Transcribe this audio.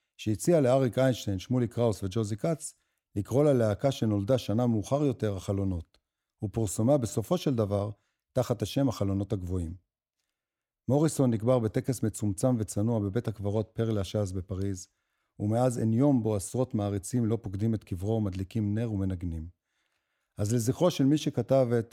שהציע לאריק איינשטיין, שמולי קראוס וג'וזי קאץ, לקרוא ללהקה לה שנולדה שנה מאוחר יותר, החלונות, ופורסמה בסופו של דבר תחת השם החלונות הגבוהים. מוריסון נקבר בטקס מצומצם וצנוע בבית הקברות פרל ש"ס בפריז, ומאז אין יום בו עשרות מעריצים לא פוקדים את קברו, מדליקים נר ומנגנים. אז לזכרו של מי שכתב את